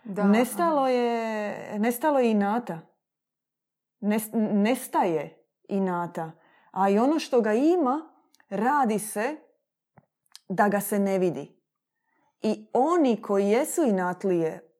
da. Nestalo, je, nestalo je inata nestaje inata a i ono što ga ima radi se da ga se ne vidi i oni koji jesu inatlije